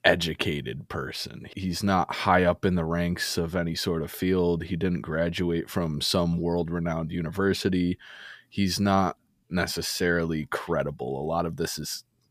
educated person. He's not high up in the ranks of any sort of field. He didn't graduate from some world renowned university. He's not necessarily credible. A lot of this is,